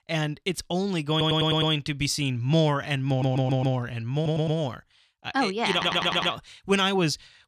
and it's only going to be seen more and more and more. Oh yeah! Uh, you know, when I was